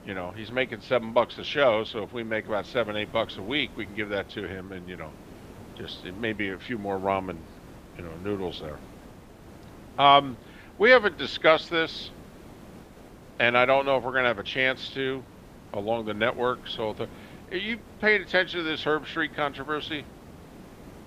You know, he's making seven bucks a show. So if we make about seven, eight bucks a week, we can give that to him. And, you know, just maybe a few more ramen, you know, noodles there. Um, we haven't discussed this. And I don't know if we're going to have a chance to along the network. So are you paying attention to this Herb Street controversy?